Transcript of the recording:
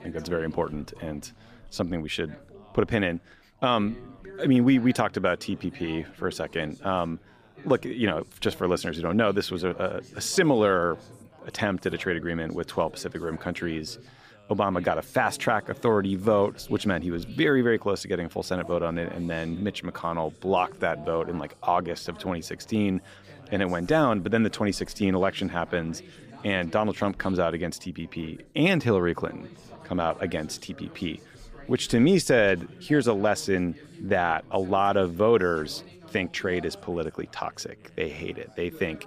think that's very important and something we should put a pin in um, I mean, we we talked about TPP for a second. Um, look, you know, just for listeners who don't know, this was a, a similar attempt at a trade agreement with twelve Pacific Rim countries. Obama got a fast track authority vote, which meant he was very very close to getting a full Senate vote on it. And then Mitch McConnell blocked that vote in like August of 2016, and it went down. But then the 2016 election happens, and Donald Trump comes out against TPP, and Hillary Clinton come out against TPP. Which to me said, here's a lesson. That a lot of voters think trade is politically toxic. They hate it. They think